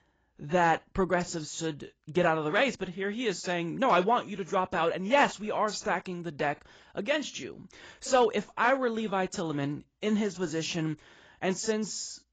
That progressives should get out of the race, but here he is saying, No, I want you to drop out. And yes, we are stacking the deck against you. So, if I were Levi Tilleman in his position, and since